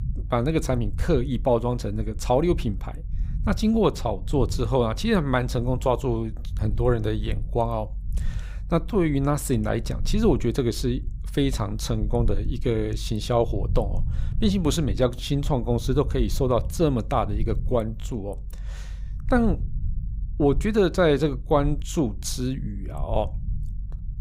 把那个产品刻意包装成那个潮流品牌。那经过炒作之后啊，其实还蛮成功，抓住很多人的眼光哦。那对于 Nothing 来讲，其实我觉得这个是非常成功的一个行销活动哦。毕竟不是每家新创公司都可以受到这么大的一个关注哦。但我觉得在这个关注之余啊，哦